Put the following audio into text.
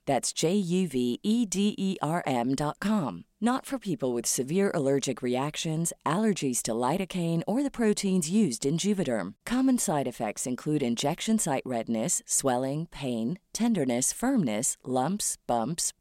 That's J U V E D E R M.com not for people with severe allergic reactions allergies to lidocaine or the proteins used in juvederm common side effects include injection site redness swelling pain tenderness firmness lumps bumps